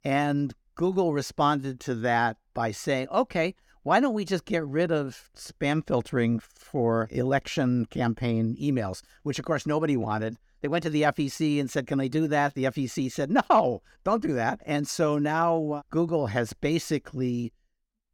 and Google responded to that by saying okay why don't we just get rid of spam filtering for election campaign emails which of course nobody wanted they went to the FEC and said can they do that the FEC said no don't do that and so now google has basically